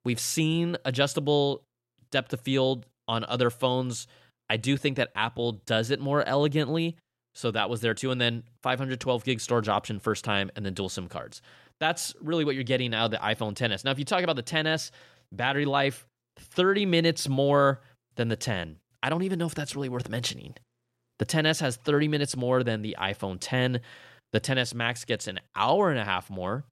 We've seen adjustable depth of field on other phones. I do think that Apple does it more elegantly. So that was there too. And then 512 gig storage option first time and then dual SIM cards. That's really what you're getting out of the iPhone 10S. Now, if you talk about the 10s, battery life, 30 minutes more than the 10. I don't even know if that's really worth mentioning. The 10s has 30 minutes more than the iPhone 10. The 10s Max gets an hour and a half more.